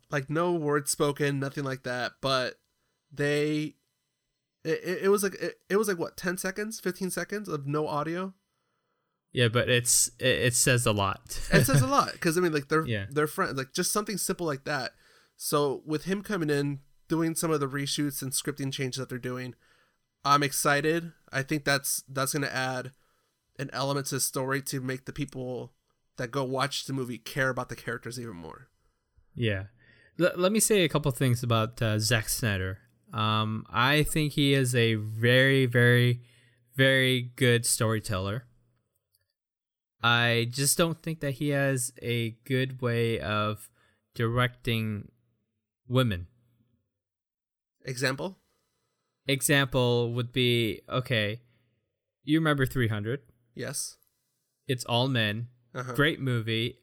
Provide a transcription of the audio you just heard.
Like no words spoken, nothing like that, but they it, it was like it, it was like what, ten seconds, fifteen seconds of no audio? Yeah, but it's it says a lot. it says a lot because I mean, like they're yeah. they're friends, like just something simple like that. So with him coming in, doing some of the reshoots and scripting changes that they're doing, I'm excited. I think that's that's gonna add an element to the story to make the people that go watch the movie care about the characters even more. Yeah, L- let me say a couple things about uh, Zach Snyder. Um, I think he is a very, very, very good storyteller. I just don't think that he has a good way of directing women. Example? Example would be okay, you remember 300? Yes. It's all men. Uh-huh. Great movie.